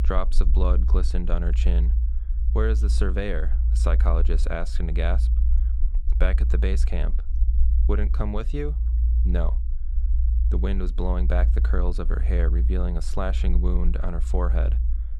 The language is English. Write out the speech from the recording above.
Drops of blood glistened on her chin. Where is the surveyor? the psychologist asked in a gasp. Back at the base camp. Wouldn't come with you? No. The wind was blowing back the curls of her hair, revealing a slashing wound on her forehead,